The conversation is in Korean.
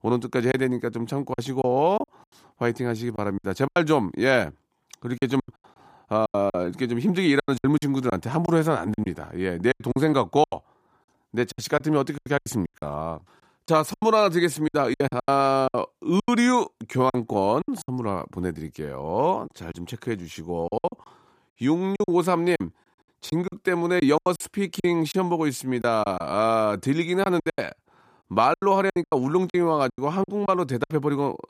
오른쪽까지 해야 되니까 좀 참고 하시고, 화이팅 하시기 바랍니다. 제발 좀, 예. 그렇게 좀, 아, 이렇게 좀 힘들게 일하는 젊은 친구들한테 함부로 해서는 안 됩니다. 예. 내 동생 같고, 내 자식 같으면 어떻게 그렇게 하겠습니까? 자, 선물 하나 드리겠습니다. 예. 아, 의류 교환권 선물 하나 보내드릴게요. 잘좀 체크해 주시고. 6653님, 진극 때문에 영어 스피킹 시험 보고 있습니다. 아, 들리기는 하는데, 말로 하려니까 울렁증이 와가지고 한국말로 대답해 버리고